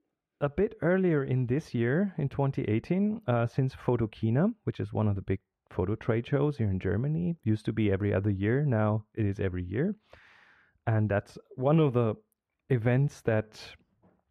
a bit earlier in this year, in 2018, uh, since Photokina, which is one of the big photo trade shows here in Germany, used to be every other year, now it is every year. And that's one of the events that,